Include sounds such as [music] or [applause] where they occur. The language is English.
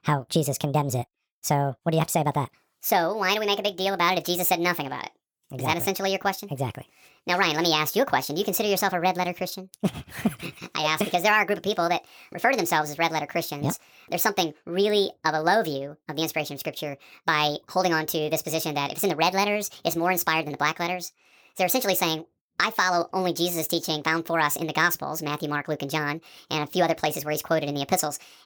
how Jesus condemns it. So, what do you have to say about that? So, why do we make a big deal about it if Jesus said nothing about it? Exactly. Is that essentially your question? Exactly. Now, Ryan, let me ask you a question. Do you consider yourself a red letter Christian? [laughs] [laughs] I ask because there are a group of people that. Refer to themselves as red letter Christians. Yep. There's something really of a low view of the inspiration of Scripture by holding on to this position that if it's in the red letters, it's more inspired than the black letters. So they're essentially saying, I follow only Jesus' teaching found for us in the Gospels, Matthew, Mark, Luke, and John, and a few other places where he's quoted in the epistles.